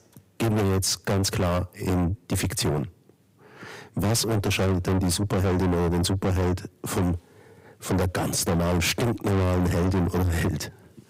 gehen wir jetzt ganz klar in die Fiktion. Was unterscheidet denn die Superheldin oder den Superheld vom, von der ganz normalen, stinknormalen Heldin oder Held?